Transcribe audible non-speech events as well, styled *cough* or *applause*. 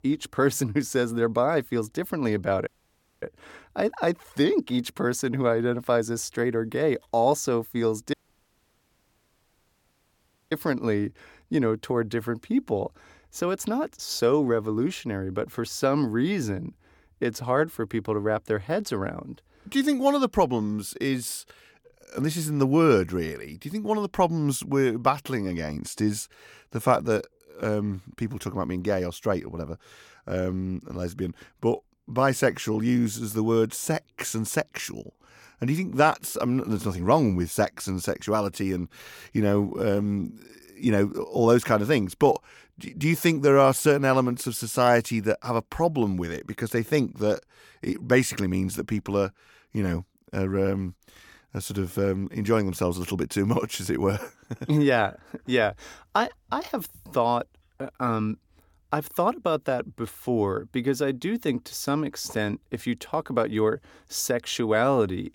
Each person who says they're bi feels differently about it. I, I think each person who identifies as straight or gay also feels differently, you know, toward different people. So it's not so revolutionary. But for some reason, it's hard for people to wrap their heads around. Do you think one of the problems is? And this is in the word, really. Do you think one of the problems we're battling against is the fact that um, people talk about being gay or straight or whatever, um, and lesbian, but bisexual uses the word sex and sexual. And do you think that's? I mean, There's nothing wrong with sex and sexuality, and you know, um, you know, all those kind of things. But do you think there are certain elements of society that have a problem with it because they think that it basically means that people are, you know, are um, Sort of um, enjoying themselves a little bit too much, as it were. *laughs* yeah, yeah. I I have thought, um, I've thought about that before because I do think, to some extent, if you talk about your sexuality,